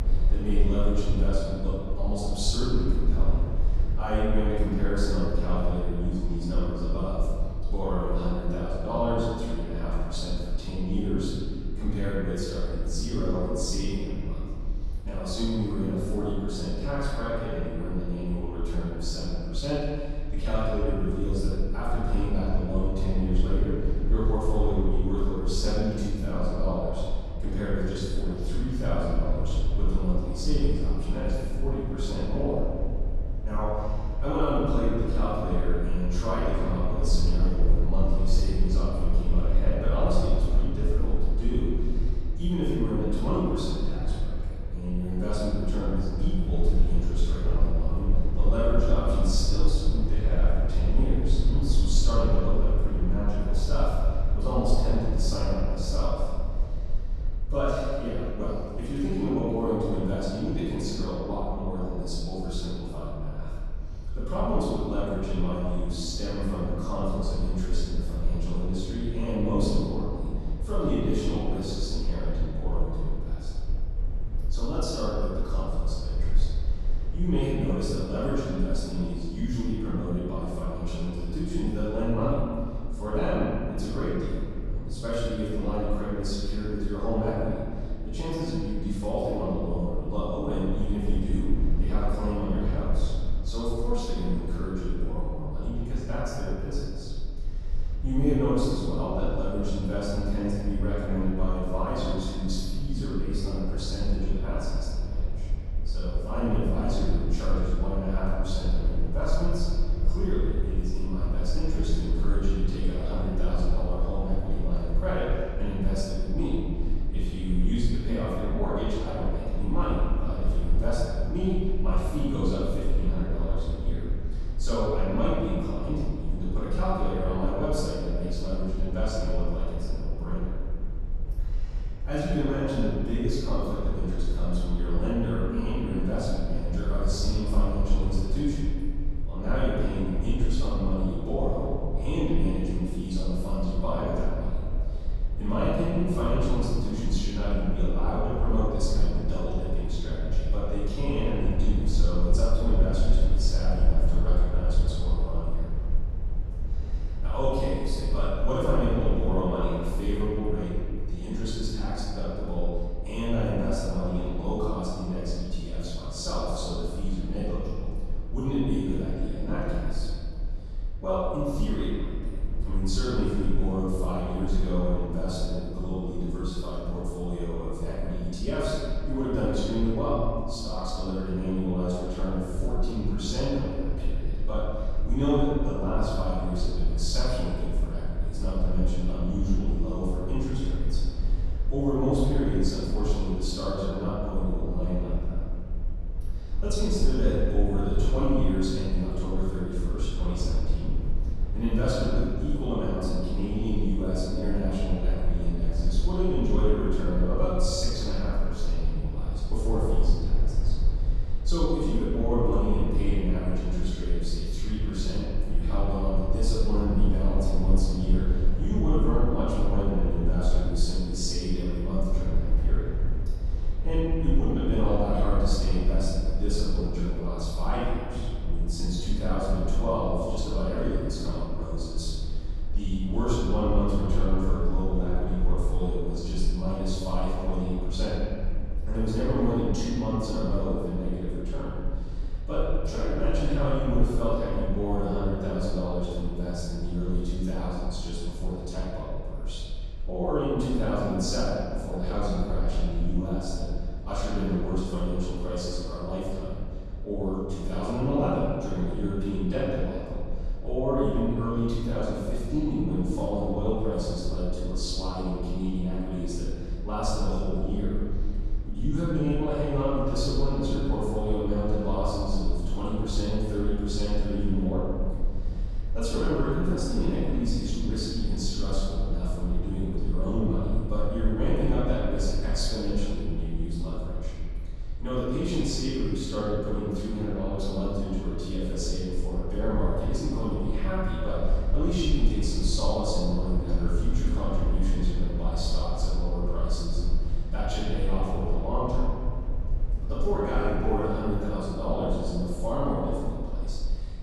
that made leveraged investment look almost absurdly compelling. I ran a comparison on the calculator using these numbers above borrowing $100,000 at 3.5% for 10 years, compared with starting at zero and saving every month. Now, assuming you were in a 40% tax bracket and you earned an annual return of 7%, the calculator reveals that after paying back the loan 10 years later, your portfolio would be worth over $72,000 compared with just $43,000 with the monthly savings option. That is 40% more. Now, I went on to play with the calculator and tried to come up with a scenario where the monthly savings option came out ahead, but honestly, it was pretty difficult to do even if you were in a 20% tax bracket and your investment return was equal to the interest rate on the loan the leveraged option still squeaked ahead after 10 years i mean this was starting to look like pretty magical stuff i was almost tempted to sign up myself but yeah well if you're thinking about boring to invest you need to consider a lot more than this oversimplified math the problems with leverage, in my view, stem from the conflicts of interest in the financial industry and, most importantly, from the additional risks inherent in borrowing to invest. So, let's start with the conflicts of interest. You may have noticed that leveraged investing is usually promoted by financial institutions that lend money. For them, it's a great deal. Right? Especially if the line of credit is secured with your home equity. The chances of you defaulting on the loan are low, and even if you do, they have a claim on your house. So, of course, they're going to encourage you to borrow more money because that's their business. You may have noticed as well that leveraged investing tends to be recommended by advisors whose fees are based on a percentage of assets they manage. So, if I'm an advisor who charges 1.5% on your investments, clearly it is in my best interest to encourage you to take out a $100,000 home equity line of credit and invest it with me. If you use it to pay off your mortgage, I don't make any money. But if you invest it with me, my fee goes up $1,500 a year. So, I might be inclined even to put a calculator on my website that makes leveraged investing look like it's a no brainer. As you can imagine, the biggest conflict of interest comes when your lender and your investment manager are the same financial institution. Well, now you're paying them interest on the money you borrow and management fees on the funds you buy with that money. In my opinion, financial institutions should not even be allowed to promote this kind of double dipping strategy, but they can and they do, so it's up to investors to be savvy enough to recognize what's going on here. Now, OK, you say, but what if I'm able to borrow money at a favorable rate? The interest is tax deductible, and I invest the money in low cost index ETFs myself, so the fees are negligible. Wouldn't it be a good idea in that case? Well, in theory, it might be. I mean, certainly if you had borrowed five years ago and invested in a globally diversified portfolio of equity ETFs, you would have done extremely well. Stocks delivered an annualized return of 14% over that period, but we know that the last five years have been exceptionally good for equities, not to mention unusually low for interest rates. Over most periods, unfortunately, the stars are not going to align like that. Let's consider that over the 20 years ending October 31st, 2017, an investor with equal amounts in Canadian, U.S., and international equity indexes would have enjoyed a return of about 6.5% annualized before fees and taxes. So, if you had borrowed money and paid an average interest rate of, say, 3%, you held on with discipline, rebalancing once a year, you would have earned much more than an investor who simply saved every month during that period. And it wouldn't have been all that hard to stay invested with discipline during the last five years. I mean, since 2012, just about everything has come up roses. The worst one month return for a global equity portfolio was just minus 5.8 percent, and there was never more than two months in a row with a negative return. But try to imagine how you would have felt had you borrowed $100,000 to invest in the early 2000s, just before the tech bubble burst, or in 2007 before the housing crash in the US that ushered in the worst financial crisis of our lifetime, or 2011 during the European debt debacle, or even early 2015 when falling oil prices led to a slide in Canadian equities that lasted a whole year. Would you have been able to hang on with discipline as your portfolio mounted losses of 20%, 30%, or even more? Let's remember investing in equities is risky and stressful enough when you're doing it with your own money, but you're ramping up that risk exponentially when you use leverage. You know, the patient saver who started putting $300 a month into her TFSA before a bear market isn't going to be happy, but at least she can take some solace in knowing that her future contributions are going to buy stocks at lower prices and that should pay off over the long term. But the poor guy who borrowed $100,000 is in a far more difficult place